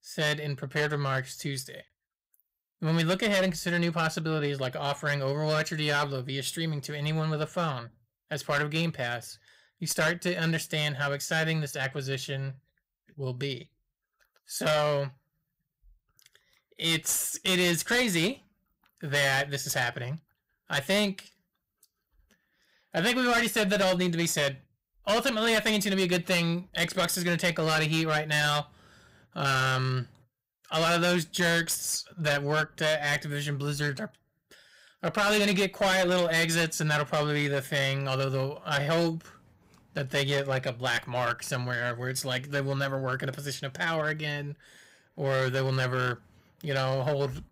said in prepared remarks Tuesday. When we look ahead and consider new possibilities like offering Overwatch or Diablo via streaming to anyone with a phone as part of Game Pass, we start to understand how exciting this acquisition will be. So. It's it is crazy that this is happening. I think I think we've already said that all need to be said. Ultimately, I think it's going to be a good thing. Xbox is going to take a lot of heat right now. Um, a lot of those jerks that worked at Activision Blizzard are, are probably going to get quiet little exits and that'll probably be the thing. Although I hope that they get like a black mark somewhere where it's like they will never work in a position of power again or they will never you know, hold